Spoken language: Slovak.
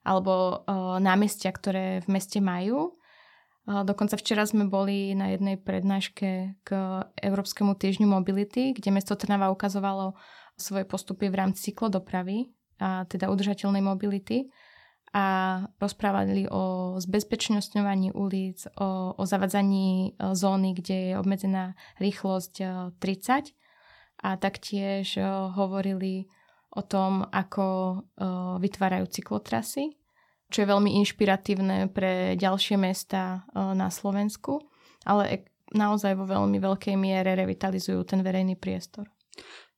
alebo námestia, ktoré v meste majú. Dokonca včera sme boli na jednej prednáške k Európskemu týždňu mobility, kde mesto Trnava ukazovalo svoje postupy v rámci cyklodopravy, a teda udržateľnej mobility a rozprávali o zbezpečnostňovaní ulic, o, o zavadzaní zóny, kde je obmedzená rýchlosť 30 a taktiež hovorili o tom, ako vytvárajú cyklotrasy, čo je veľmi inšpiratívne pre ďalšie mesta na Slovensku, ale naozaj vo veľmi veľkej miere revitalizujú ten verejný priestor.